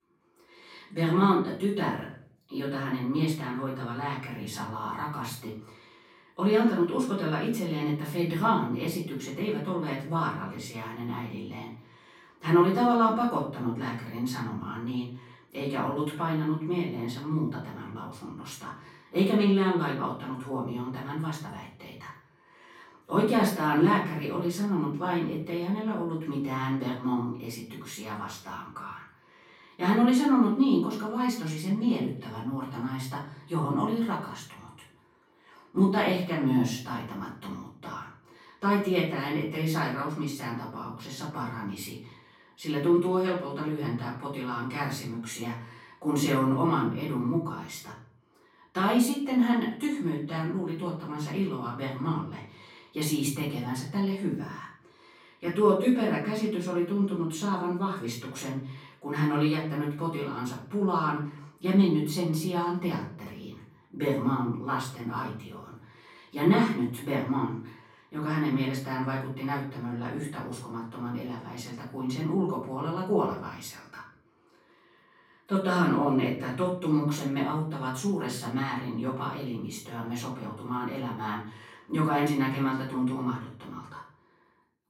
Vermaan tytär, jota hänen miestään hoitava lääkäri salaa rakasti, oli antanut uskotella itselleen, että Fedran esitykset eivät olleet vaarallisia hänen äidilleen. Hän oli tavallaan pakottanut lääkärin sanomaan niin, eikä ollut painanut mieleensä muuta tämän lausunnosta, eikä millään lailla ottanut huomioon tämän vastaväitteitä. Oikeastaan lääkäri oli sanonut vain, ettei hänellä ollut mitään Berman-esityksiä vastaankaan. Ja hän oli sanonut niin, koska vaistosi sen miellyttävän nuorta naista, johon oli rakastunut mutta ehkä myös taitamattomuuttaan. Tai tietäen, ettei sairaus missään tapauksessa paranisi. Sillä tuntuu helpolta lyhentää potilaan kärsimyksiä, kun se on oman edun mukaista. Tai sitten hän tyhmyyttään luuli tuottavansa iloa Bermalle ja siis tekevänsä tälle hyvää. Ja tuo typerä käsitys oli tuntunut saavan vahvistuksen, kun hän oli jättänyt potilaansa pulaan ja mennyt sen sijaan teatteriin. Bermaan lasten aitioon, ja nähnyt Bermaan, joka hänen mielestään vaikutti näyttämöllä yhtä uskomattoman eläväiseltä kuin sen ulkopuolella kuolevaiselta. Tottahan on, että tottumuksemme auttavat suuressa määrin jopa elimistöämme sopeutumaan elämään, joka ensinäkemältä tuntuu mahdottomalta.